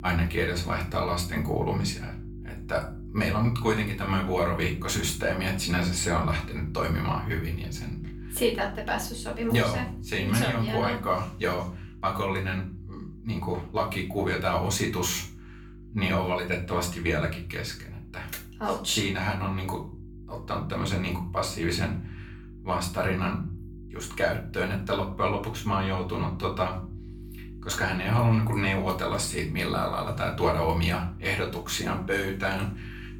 ainakin edes vaihtaa lasten kuulumisia. Että meillä on nyt kuitenkin tämmöinen vuoroviikkosysteemi, että sinänsä se on lähtenyt toimimaan hyvin. Ja sen... Siitä olette päässeet sopimukseen. Joo, siinä meni jonkun aikaa. Joo, pakollinen niin lakikuvio, tai ositus, niin on valitettavasti vieläkin kesken. Että... Ouch. Siinähän on niin kuin, ottanut tämmöisen niin kuin passiivisen vastarinnan. Just käyttöön, että loppujen lopuksi mä oon joutunut, tota, koska hän ei halunnut niin neuvotella siitä millään lailla tai tuoda omia ehdotuksiaan pöytään.